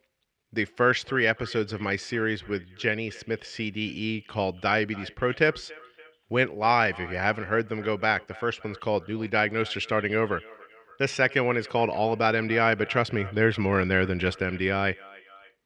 The first three episodes of my series with Jenny Smith CDE called Diabetes Pro Tips went live. If you haven't heard them, go back. The first one's called Newly Diagnosed or Starting Over. The second one is called All About MDI, but trust me, there's more in there than just MDI.